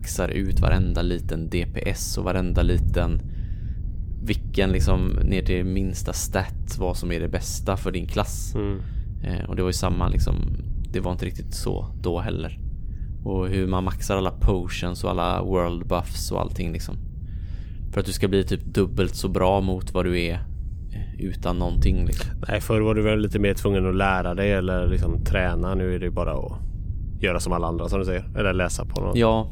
ut varenda liten DPS och varenda liten Vilken liksom ner till minsta stat vad som är det bästa för din klass mm. eh, Och det var ju samma liksom Det var inte riktigt så då heller Och hur man maxar alla potions och alla world buffs och allting liksom För att du ska bli typ dubbelt så bra mot vad du är eh, Utan någonting liksom Nej förr var du väl lite mer tvungen att lära dig eller liksom träna Nu är det bara att göra som alla andra som du säger, eller läsa på någon, ja,